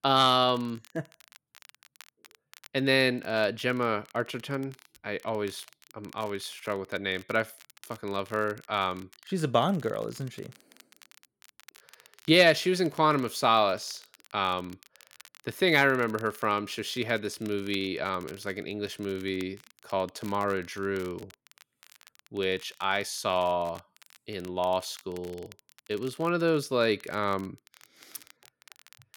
and then uh gemma archerton i always i'm always struggle with that name but i f- fucking love her um she's a bond girl isn't she yeah, she was in Quantum of Solace. Um, the thing I remember her from, so she had this movie. Um, it was like an English movie called Tomorrow Drew, which I saw in law school. It was one of those like um